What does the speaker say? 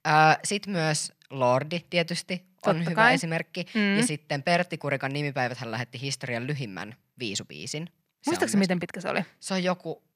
Sitten myös Lordi tietysti on Totta hyvä kai. esimerkki. Mm. Ja sitten Pertti Kurikan hän lähetti historian lyhimmän viisubiisin. Muistatko, miten pitkä se oli? Se on joku